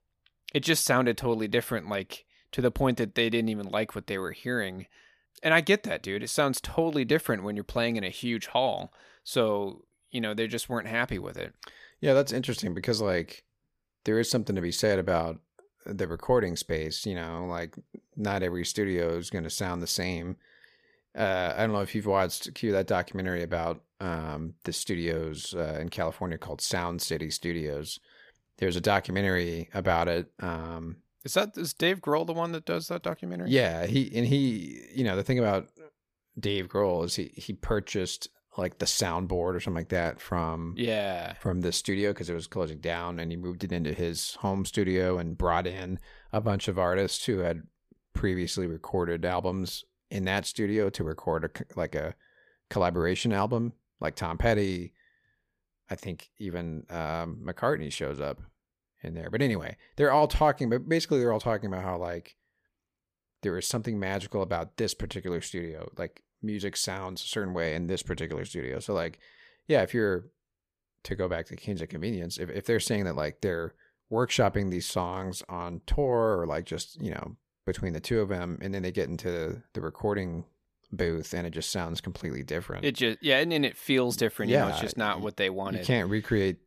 it just sounded totally different. Like, to the point that they didn't even like what they were hearing. And I get that, dude. It sounds totally different when you're playing in a huge hall. So, you know, they just weren't happy with it. Yeah, that's interesting because, like, there is something to be said about the recording space, you know, like not every studio is going to sound the same. Uh, I don't know if you've watched a few of that documentary about um, the studios uh, in California called Sound City Studios. There's a documentary about it. Um, is that is Dave Grohl the one that does that documentary? Yeah, he and he, you know, the thing about Dave Grohl is he he purchased like the soundboard or something like that from yeah from the studio because it was closing down and he moved it into his home studio and brought in a bunch of artists who had previously recorded albums in that studio to record a, like a collaboration album, like Tom Petty. I think even uh, McCartney shows up in there but anyway they're all talking but basically they're all talking about how like there is something magical about this particular studio like music sounds a certain way in this particular studio so like yeah if you're to go back to kings of convenience if, if they're saying that like they're workshopping these songs on tour or like just you know between the two of them and then they get into the recording Booth, and it just sounds completely different. It just, yeah, and and it feels different. Yeah, it's just not what they wanted. You can't recreate